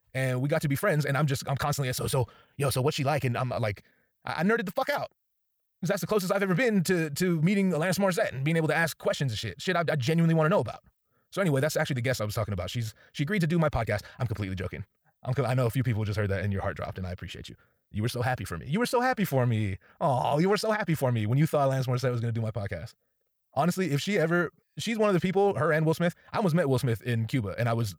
and we got to be friends. And I'm just, I'm constantly, so, so, yo, so what's she like? And I'm uh, like, I-, I nerded the fuck out. Cause that's the closest I've ever been to to meeting Alanis Morissette and being able to ask questions and shit. Shit, I, I genuinely want to know about. So, anyway, that's actually the guest I was talking about. She's She agreed to do my podcast. I'm completely joking. I'm, I am know a few people just heard that and your heart dropped, and I appreciate you. You were so happy for me. You were so happy for me. Oh, you were so happy for me when you thought Alanis Morissette was going to do my podcast. Honestly, if she ever she's one of the people her and will smith i almost met will smith in cuba and i was